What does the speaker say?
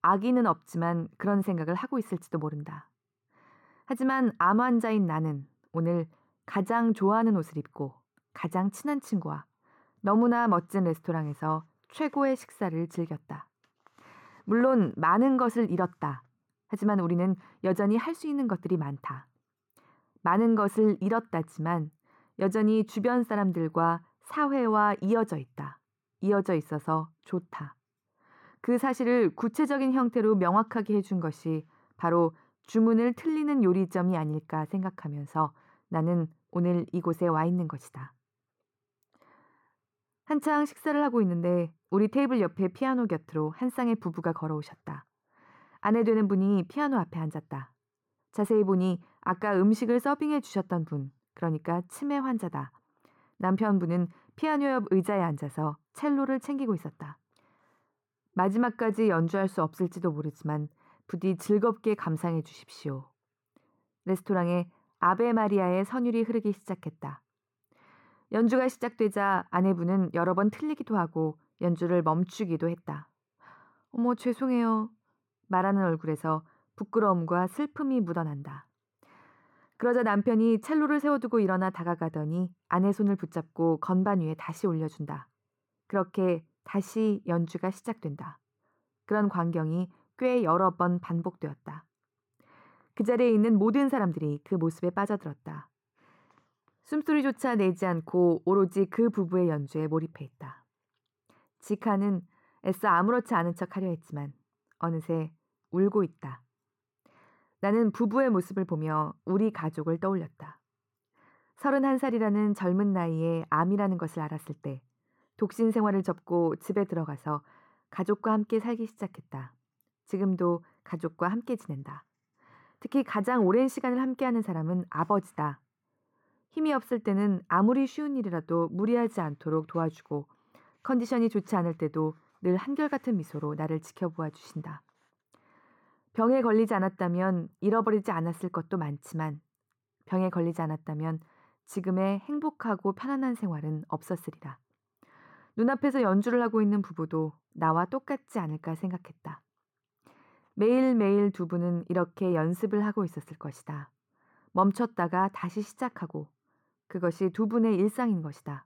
악기는 없지만 그런 생각을 하고 있을지도 모른다. 하지만 암 환자인 나는 오늘 가장 좋아하는 옷을 입고 가장 친한 친구와 너무나 멋진 레스토랑에서 최고의 식사를 즐겼다. 물론 많은 것을 잃었다. 하지만 우리는 여전히 할수 있는 것들이 많다. 많은 것을 잃었다지만 여전히 주변 사람들과 사회와 이어져 있다. 이어져 있어서 좋다. 그 사실을 구체적인 형태로 명확하게 해준 것이 바로 주문을 틀리는 요리점이 아닐까 생각하면서 나는 오늘 이곳에 와 있는 것이다. 한창 식사를 하고 있는데 우리 테이블 옆에 피아노 곁으로 한 쌍의 부부가 걸어오셨다. 아내 되는 분이 피아노 앞에 앉았다. 자세히 보니 아까 음식을 서빙해 주셨던 분, 그러니까 치매 환자다. 남편 분은 피아노 옆 의자에 앉아서 첼로를 챙기고 있었다. 마지막까지 연주할 수 없을지도 모르지만 부디 즐겁게 감상해 주십시오. 레스토랑에 아베 마리아의 선율이 흐르기 시작했다. 연주가 시작되자 아내 분은 여러 번 틀리기도 하고 연주를 멈추기도 했다. 어머, 죄송해요. 말하는 얼굴에서 부끄러움과 슬픔이 묻어난다. 그러자 남편이 첼로를 세워두고 일어나 다가가더니 아내 손을 붙잡고 건반 위에 다시 올려준다. 그렇게 다시 연주가 시작된다. 그런 광경이 꽤 여러 번 반복되었다. 그 자리에 있는 모든 사람들이 그 모습에 빠져들었다. 숨소리조차 내지 않고 오로지 그 부부의 연주에 몰입해 있다. 지카는 애써 아무렇지 않은 척 하려 했지만 어느새 울고 있다. 나는 부부의 모습을 보며 우리 가족을 떠올렸다. 31살이라는 젊은 나이에 암이라는 것을 알았을 때 독신 생활을 접고 집에 들어가서 가족과 함께 살기 시작했다. 지금도 가족과 함께 지낸다. 특히 가장 오랜 시간을 함께 하는 사람은 아버지다. 힘이 없을 때는 아무리 쉬운 일이라도 무리하지 않도록 도와주고 컨디션이 좋지 않을 때도 늘 한결같은 미소로 나를 지켜보아 주신다. 병에 걸리지 않았다면 잃어버리지 않았을 것도 많지만 병에 걸리지 않았다면 지금의 행복하고 편안한 생활은 없었으리라. 눈앞에서 연주를 하고 있는 부부도 나와 똑같지 않을까 생각했다. 매일매일 두 분은 이렇게 연습을 하고 있었을 것이다. 멈췄다가 다시 시작하고 그것이 두 분의 일상인 것이다.